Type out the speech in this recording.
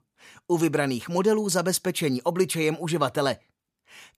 u vybraných modelů zabezpečení obličejem uživatele.